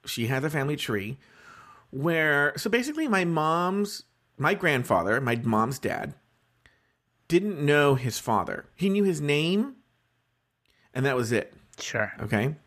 she has a family tree where so basically my mom's my grandfather my mom's dad didn't know his father he knew his name and that was it sure okay